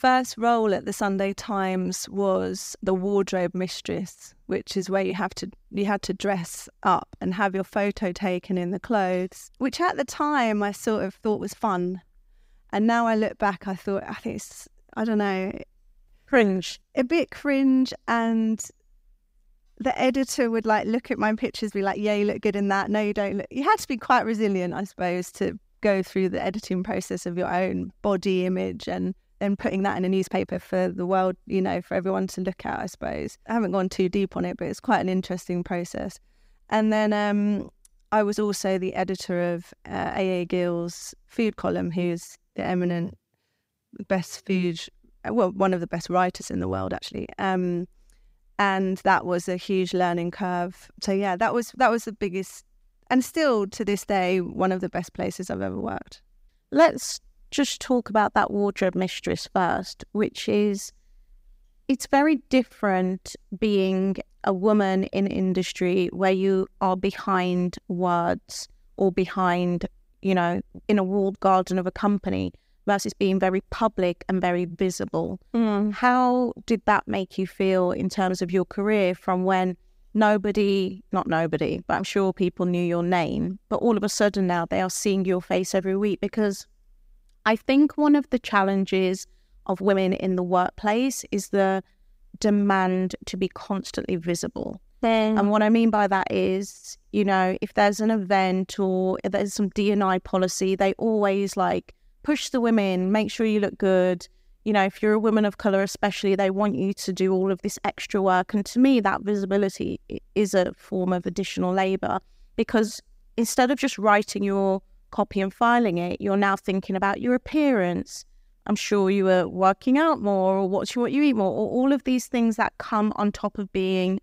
role at the Sunday Times was the wardrobe mistress, which is where you have to you had to dress up and have your photo taken in the clothes, which at the time I sort of thought was fun. And now I look back I thought I think it's, I don't know. Cringe. a bit cringe and the editor would like look at my pictures be like yeah you look good in that no you don't look you had to be quite resilient i suppose to go through the editing process of your own body image and then putting that in a newspaper for the world you know for everyone to look at i suppose i haven't gone too deep on it but it's quite an interesting process and then um, i was also the editor of aa uh, gill's food column who's the eminent best food well one of the best writers in the world actually um, and that was a huge learning curve so yeah that was, that was the biggest and still to this day one of the best places i've ever worked let's just talk about that wardrobe mistress first which is it's very different being a woman in industry where you are behind words or behind you know in a walled garden of a company versus being very public and very visible. Mm. How did that make you feel in terms of your career from when nobody, not nobody, but I'm sure people knew your name, but all of a sudden now they are seeing your face every week because I think one of the challenges of women in the workplace is the demand to be constantly visible. Mm. And what I mean by that is, you know, if there's an event or if there's some d i policy, they always like Push the women, make sure you look good. You know, if you're a woman of color, especially, they want you to do all of this extra work. And to me, that visibility is a form of additional labor because instead of just writing your copy and filing it, you're now thinking about your appearance. I'm sure you were working out more, or what you eat more, or all of these things that come on top of being